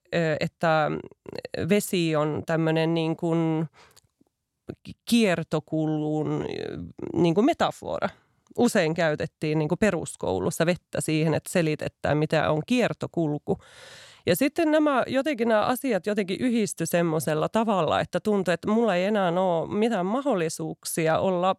että vesi on tämmöinen niin, niin kuin metafora. Usein käytettiin niin kuin peruskoulussa vettä siihen, että selitetään, mitä on kiertokulku. Ja sitten nämä, jotenkin nämä asiat jotenkin yhdisty semmoisella tavalla, että tuntui, että mulla ei enää ole mitään mahdollisuuksia olla